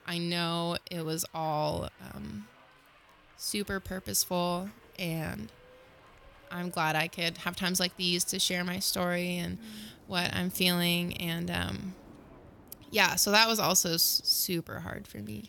i know it was all um super purposeful and i'm glad i could have times like these to share my story and mm. what i'm feeling and um, yeah so that was also super hard for me